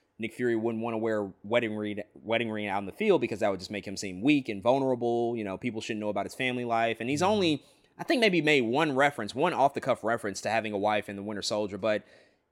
nick fury wouldn't want to wear wedding, read, wedding ring out in the field because that would just make him seem weak and vulnerable you know people shouldn't know about his family life and he's only i think maybe made one reference one off the cuff reference to having a wife in the winter soldier but